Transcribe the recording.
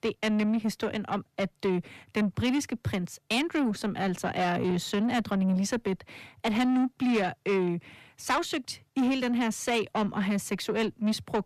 Det er nemlig historien om, at øh, den britiske prins Andrew, som altså er øh, søn af dronning Elizabeth at han nu bliver øh, sagsøgt i hele den her sag om at have seksuelt